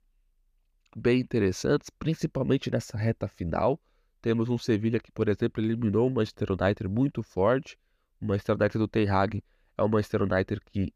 Bem interessantes, principalmente nessa reta final. Temos um Sevilha que, por exemplo, eliminou o Manchester United muito forte. O Manchester United do Teihagen é um Manchester United que,